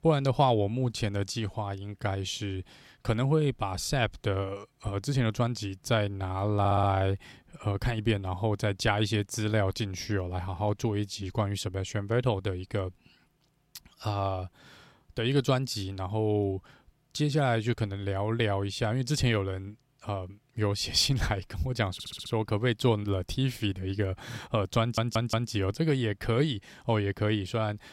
不然的话，我目前的计划应该是可能会把 SAP 的呃之前的专辑再拿来呃看一遍，然后再加一些资料进去哦、喔，来好好做一集关于 b a s i a n v e l 的一个啊、呃、的一个专辑，然后接下来就可能聊聊一下，因为之前有人。呃，有写信来跟我讲说，可不可以做了 t v 的一个呃专辑哦？这个也可以哦，也可以。虽然